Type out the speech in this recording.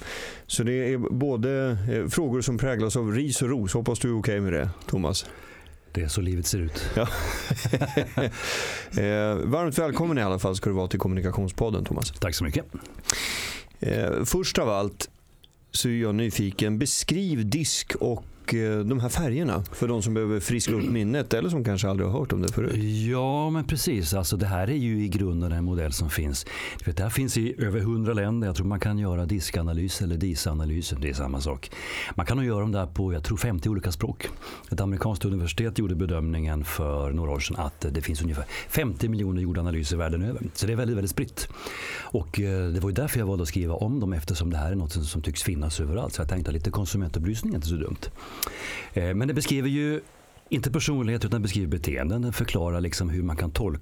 Så det är både frågor som präglas av ris och ros. Hoppas du är okej med det, Thomas? Det är så livet ser ut. Ja. Varmt välkommen i alla fall ska du vara till Kommunikationspodden, Thomas. Tack så mycket. Först av allt så är jag nyfiken, beskriv disk och de här färgerna, för de som behöver friska upp minnet eller som kanske aldrig har hört om det förut. Ja, men precis. Alltså, det här är ju i grunden en modell som finns Det här finns i över hundra länder. Jag tror man kan göra diskanalys eller disanalys det är samma sak. Man kan nog göra dem där på, jag tror, 50 olika språk. Ett amerikanskt universitet gjorde bedömningen för några år sedan att det finns ungefär 50 miljoner jordanalyser världen över. Så det är väldigt, väldigt spritt. Och Det var ju därför jag valde att skriva om dem, eftersom det här är något som tycks finnas överallt. Så jag tänkte lite konsumentupplysning inte så dumt. Men det beskriver ju inte personlighet utan beskriver beteenden. Det förklarar liksom hur man kan